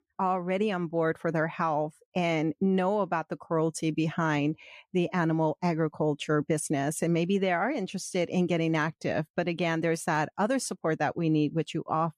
Already on board for their health and know about the cruelty behind the animal agriculture business. And maybe they are interested in getting active. But again, there's that other support that we need, which you